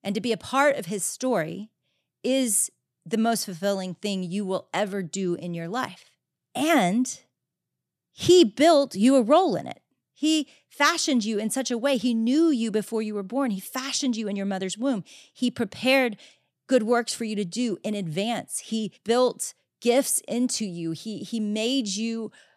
And to be a part of His story is the most fulfilling thing you will ever do in your life. And He built you a role in it. He fashioned you in such a way. He knew you before you were born. He fashioned you in your mother's womb. He prepared good works for you to do in advance. He built gifts into you. He, he made you